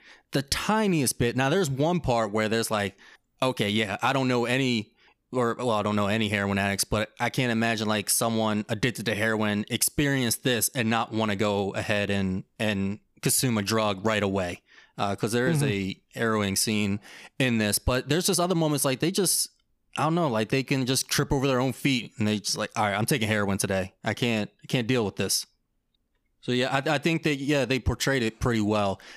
the tiniest bit. Now, there's one part where there's like, okay, yeah, I don't know any or well i don't know any heroin addicts but i can't imagine like someone addicted to heroin experience this and not want to go ahead and, and consume a drug right away because uh, there is mm-hmm. a arrowing scene in this but there's just other moments like they just i don't know like they can just trip over their own feet and they just like all right i'm taking heroin today i can't I can't deal with this so yeah I, I think that yeah they portrayed it pretty well